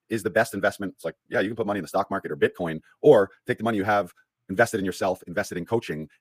is the best investment. It's like. Yeah, you can put money in the stock market or Bitcoin, or take the money you have invested in yourself, invested in coaching,